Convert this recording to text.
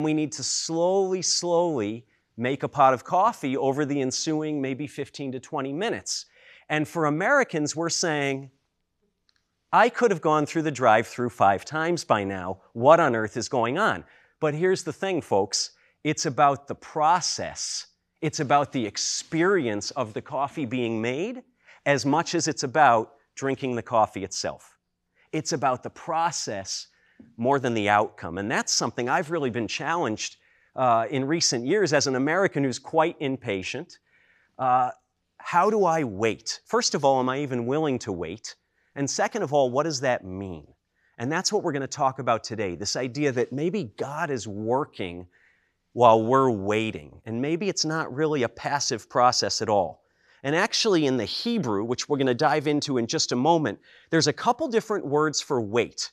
we need to slowly, slowly make a pot of coffee over the ensuing maybe 15 to 20 minutes. And for Americans, we're saying, I could have gone through the drive through five times by now. What on earth is going on? But here's the thing, folks it's about the process, it's about the experience of the coffee being made. As much as it's about drinking the coffee itself, it's about the process more than the outcome. And that's something I've really been challenged uh, in recent years as an American who's quite impatient. Uh, how do I wait? First of all, am I even willing to wait? And second of all, what does that mean? And that's what we're gonna talk about today this idea that maybe God is working while we're waiting. And maybe it's not really a passive process at all. And actually in the Hebrew, which we're going to dive into in just a moment, there's a couple different words for wait.